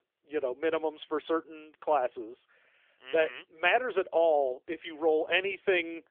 you know minimums for certain classes mm-hmm. that matters at all if you roll anything